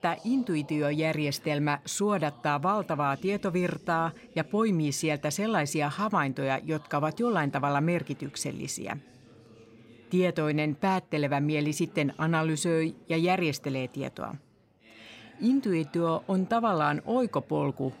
intuitiojärjestelmä suodattaa valtavaa tietovirtaa ja poimii sieltä sellaisia havaintoja, jotka ovat jollain tavalla merkityksellisiä. Tietoinen päättelevä mieli sitten analysoi ja järjestelee tietoa. Intuitio on tavallaan oikopolku